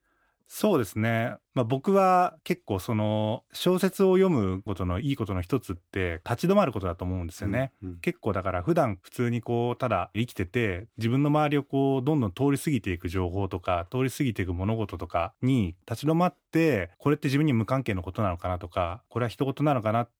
そうですね、まあ、僕は結構その小説を読むこここととととののいいことの一つって立ち止まることだと思うんですよね、うんうん、結構だから普段普通にこうただ生きてて自分の周りをこうどんどん通り過ぎていく情報とか通り過ぎていく物事とかに立ち止まってこれって自分に無関係のことなのかなとかこれは一言事なのかな